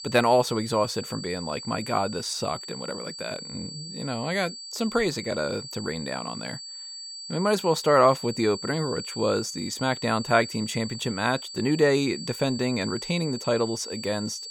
but then also exhausted from being like, my God, this sucked, and whatever like that. And, you know, I got some praise I gotta to rain down on there. And we might as well start off with the opening, which was the SmackDown Tag Team Championship match, the New Day defending and retaining the titles against